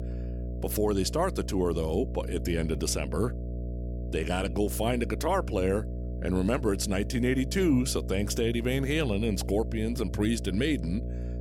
Before they start the tour, though, at the end of December, they got to go find a guitar player. And remember, it's 1982. So thanks to Eddie Van Halen and Scorpions and Priest and Maiden,